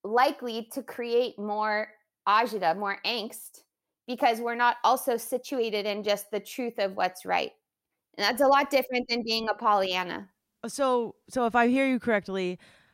likely to create more ajita more angst because we're not also situated in just the truth of what's right and that's a lot different than being a pollyanna so so if i hear you correctly